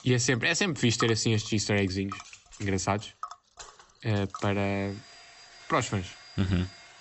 e é sempre é sempre ter assim estes easter eggs engraçados é, para, para os fãs uhum.